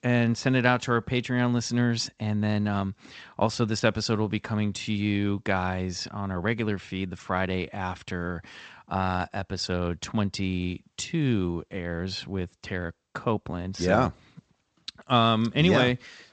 and send it out to our Patreon listeners, and then um, also this episode will be coming to you guys on our regular feed the Friday after uh, episode twenty two airs with Tara Copeland. So, yeah. Um. Anyway. Yeah.